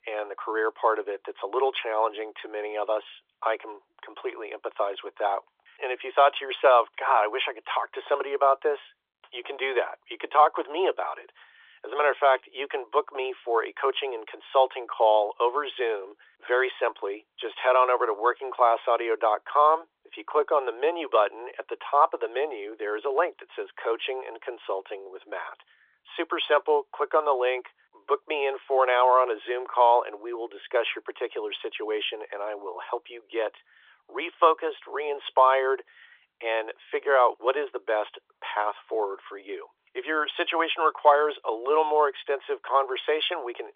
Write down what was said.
and the career part of it that's a little challenging to many of us. I can completely empathize with that. And if you thought to yourself, God, I wish I could talk to somebody about this, you can do that. You could talk with me about it as a matter of fact you can book me for a coaching and consulting call over zoom very simply just head on over to workingclassaudio.com if you click on the menu button at the top of the menu there is a link that says coaching and consulting with matt super simple click on the link book me in for an hour on a zoom call and we will discuss your particular situation and i will help you get refocused re-inspired and figure out what is the best path forward for you if your situation requires a little more extensive conversation, we can